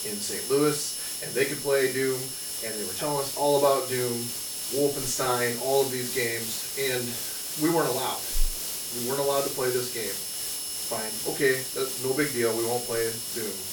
in st louis and they could play doom and they were telling us all about doom wolfenstein all of these games and we weren't allowed we weren't allowed to play this game fine okay no big deal we won't play doom